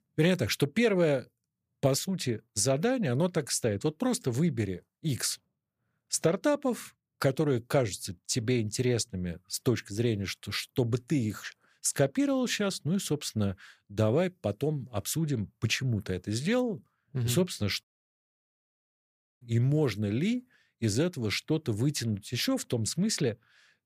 вернее так, что первое, по сути, задание, оно так стоит, вот просто выбери X стартапов, которые кажутся тебе интересными с точки зрения, что чтобы ты их скопировал сейчас, ну и собственно давай потом обсудим, почему ты это сделал, угу. собственно что и можно ли из этого что-то вытянуть еще в том смысле,